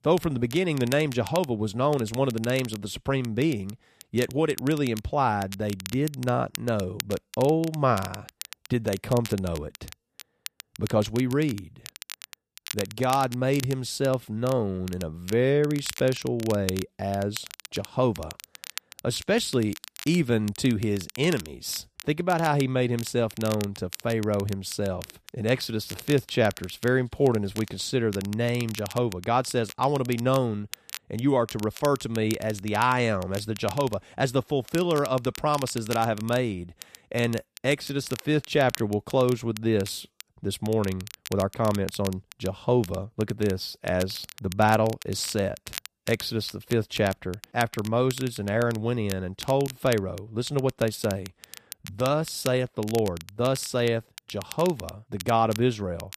Though from the beginning the name Jehovah was known as one of the names of the supreme being, yet what it really implied they did not know. But oh my, did they come to know it? Because we read. That God made himself known in a very special way as Jehovah, especially even to his enemies. Think about how he made himself known to Pharaoh himself. In Exodus, the fifth chapter, it's very important as we consider the name Jehovah. God says, I want to be known, and you are to refer to me as the I am, as the Jehovah, as the fulfiller of the promises that I have made. And Exodus, the fifth chapter, will close with this this morning. With our comments on Jehovah. Look at this as the battle is set. Exodus, the fifth chapter. After Moses and Aaron went in and told Pharaoh, listen to what they say. Thus saith the Lord, thus saith Jehovah, the God of Israel.